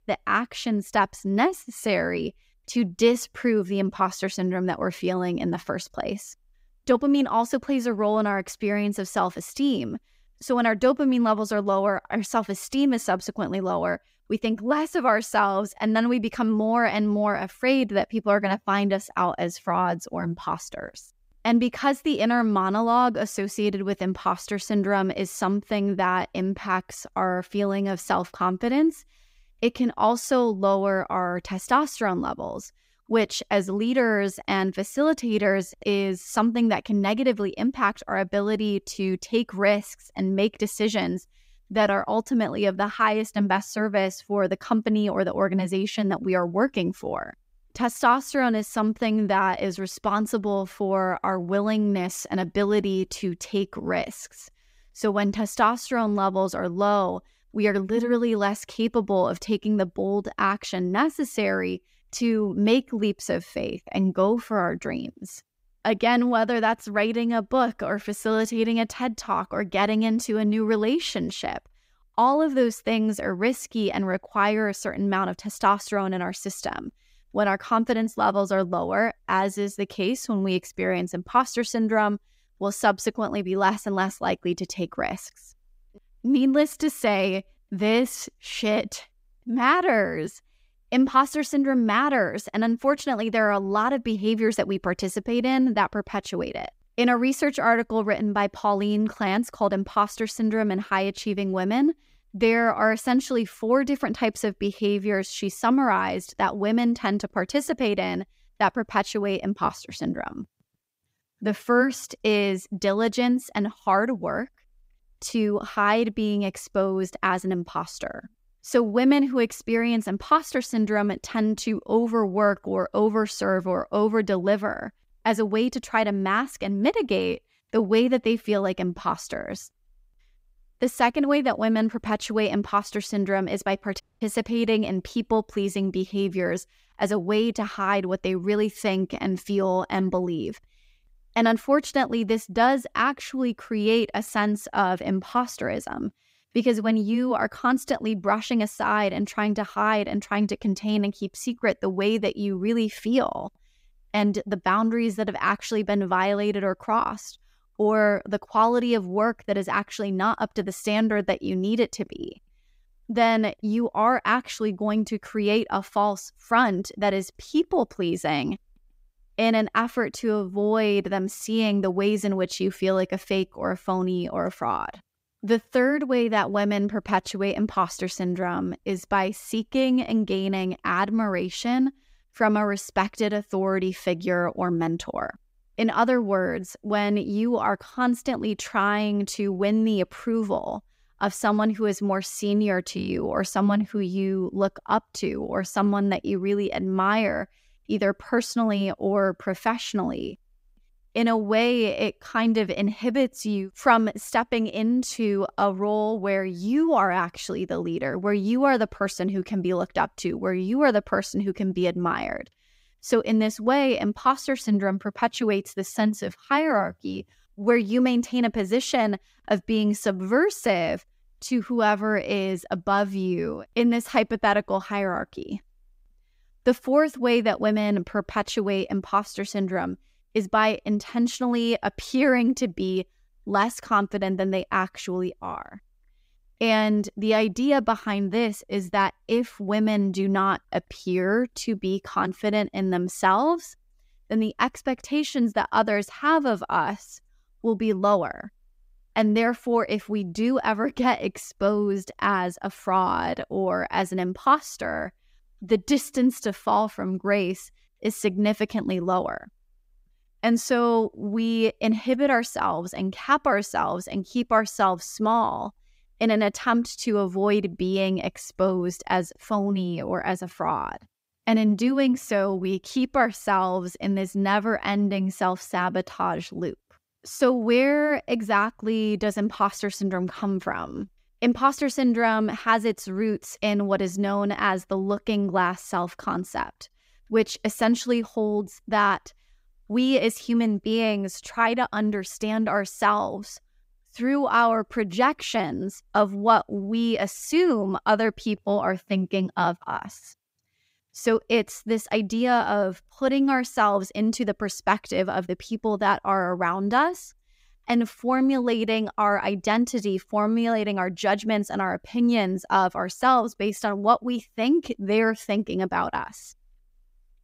the action steps necessary to disprove the imposter syndrome that we're feeling in the first place. Dopamine also plays a role in our experience of self esteem. So, when our dopamine levels are lower, our self esteem is subsequently lower. We think less of ourselves, and then we become more and more afraid that people are going to find us out as frauds or imposters. And because the inner monologue associated with imposter syndrome is something that impacts our feeling of self confidence, it can also lower our testosterone levels, which, as leaders and facilitators, is something that can negatively impact our ability to take risks and make decisions that are ultimately of the highest and best service for the company or the organization that we are working for. Testosterone is something that is responsible for our willingness and ability to take risks. So, when testosterone levels are low, we are literally less capable of taking the bold action necessary to make leaps of faith and go for our dreams. Again, whether that's writing a book or facilitating a TED talk or getting into a new relationship, all of those things are risky and require a certain amount of testosterone in our system when our confidence levels are lower as is the case when we experience imposter syndrome we'll subsequently be less and less likely to take risks needless to say this shit matters imposter syndrome matters and unfortunately there are a lot of behaviors that we participate in that perpetuate it in a research article written by Pauline Clance called imposter syndrome in high achieving women there are essentially four different types of behaviors she summarized that women tend to participate in that perpetuate imposter syndrome. The first is diligence and hard work to hide being exposed as an imposter. So women who experience imposter syndrome tend to overwork or overserve or overdeliver as a way to try to mask and mitigate the way that they feel like imposters. The second way that women perpetuate imposter syndrome is by participating in people pleasing behaviors as a way to hide what they really think and feel and believe. And unfortunately, this does actually create a sense of imposterism because when you are constantly brushing aside and trying to hide and trying to contain and keep secret the way that you really feel and the boundaries that have actually been violated or crossed. Or the quality of work that is actually not up to the standard that you need it to be, then you are actually going to create a false front that is people pleasing in an effort to avoid them seeing the ways in which you feel like a fake or a phony or a fraud. The third way that women perpetuate imposter syndrome is by seeking and gaining admiration from a respected authority figure or mentor. In other words, when you are constantly trying to win the approval of someone who is more senior to you, or someone who you look up to, or someone that you really admire, either personally or professionally, in a way, it kind of inhibits you from stepping into a role where you are actually the leader, where you are the person who can be looked up to, where you are the person who can be admired. So, in this way, imposter syndrome perpetuates the sense of hierarchy where you maintain a position of being subversive to whoever is above you in this hypothetical hierarchy. The fourth way that women perpetuate imposter syndrome is by intentionally appearing to be less confident than they actually are and the idea behind this is that if women do not appear to be confident in themselves then the expectations that others have of us will be lower and therefore if we do ever get exposed as a fraud or as an impostor the distance to fall from grace is significantly lower and so we inhibit ourselves and cap ourselves and keep ourselves small in an attempt to avoid being exposed as phony or as a fraud. And in doing so, we keep ourselves in this never ending self sabotage loop. So, where exactly does imposter syndrome come from? Imposter syndrome has its roots in what is known as the looking glass self concept, which essentially holds that we as human beings try to understand ourselves. Through our projections of what we assume other people are thinking of us. So it's this idea of putting ourselves into the perspective of the people that are around us and formulating our identity, formulating our judgments and our opinions of ourselves based on what we think they're thinking about us.